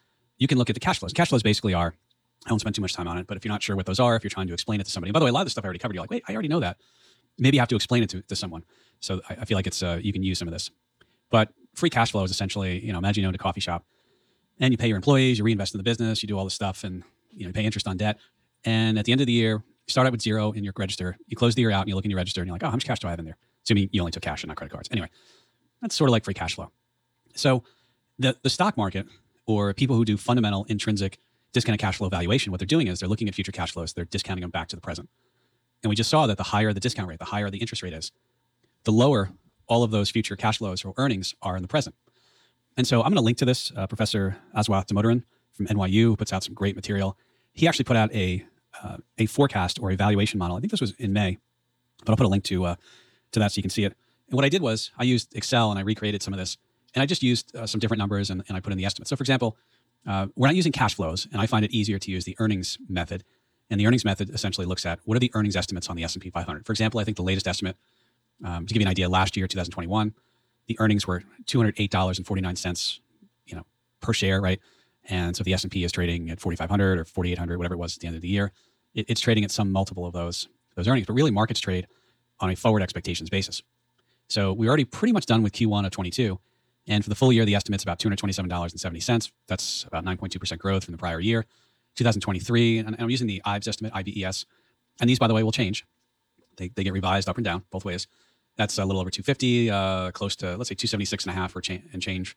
You can look at the cash flows. The cash flows basically are, I won't spend too much time on it, but if you're not sure what those are, if you're trying to explain it to somebody. And by the way, a lot of the stuff I already covered, you're like, wait, I already know that. Maybe you have to explain it to, to someone. So I, I feel like it's uh, you can use some of this. But free cash flow is essentially, you know, imagine you owned a coffee shop and you pay your employees, you reinvest in the business, you do all the stuff, and you know, you pay interest on debt. And at the end of the year, you start out with zero in your register. You close the year out and you look in your register and you're like, oh, how much cash do I have in there? Assuming you only took cash and not credit cards. Anyway, that's sort of like free cash flow. So, the, the stock market or people who do fundamental intrinsic discounted cash flow valuation, what they're doing is they're looking at future cash flows, they're discounting them back to the present. And we just saw that the higher the discount rate, the higher the interest rate is, the lower all of those future cash flows or earnings are in the present. And so I'm going to link to this. Uh, Professor Aswath Damodaran from NYU who puts out some great material. He actually put out a, uh, a forecast or a evaluation model. I think this was in May, but I'll put a link to, uh, to that so you can see it and what i did was i used excel and i recreated some of this and i just used uh, some different numbers and, and i put in the estimates so for example uh, we're not using cash flows and i find it easier to use the earnings method and the earnings method essentially looks at what are the earnings estimates on the s&p 500 for example i think the latest estimate um, to give you an idea last year 2021 the earnings were $208.49, you know, per share, right? And so if the S&P is trading at $4,500 or $4,800, whatever it was at the end of the year, it, it's trading at some multiple of those, those earnings. But really, markets trade on a forward expectations basis. So we're already pretty much done with Q1 of 22. And for the full year, the estimate's about $227.70, that's about 9.2% growth from the prior year, 2023. And, and I'm using the IBEs estimate, I-B-E-S. And these, by the way, will change. They, they get revised up and down both ways. That's a little over 250, uh, close to, let's say, 276 and a half and change